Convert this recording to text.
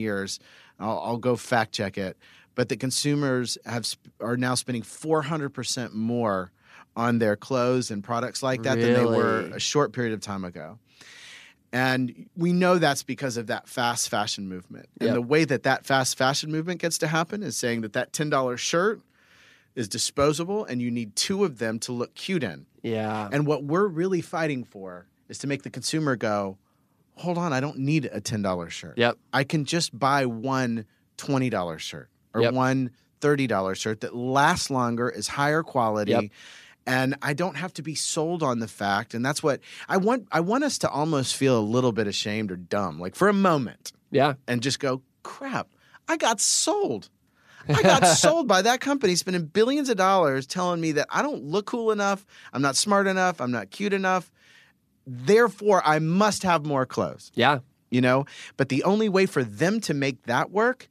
I'll, I'll go fact check it, but the consumers have sp- are now spending 400% more. On their clothes and products like that really? than they were a short period of time ago. And we know that's because of that fast fashion movement. Yep. And the way that that fast fashion movement gets to happen is saying that that $10 shirt is disposable and you need two of them to look cute in. Yeah. And what we're really fighting for is to make the consumer go, hold on, I don't need a $10 shirt. Yep. I can just buy one $20 shirt or yep. one $30 shirt that lasts longer, is higher quality. Yep. And I don't have to be sold on the fact. And that's what I want, I want us to almost feel a little bit ashamed or dumb, like for a moment. Yeah. And just go, crap, I got sold. I got sold by that company spending billions of dollars telling me that I don't look cool enough. I'm not smart enough. I'm not cute enough. Therefore, I must have more clothes. Yeah. You know, but the only way for them to make that work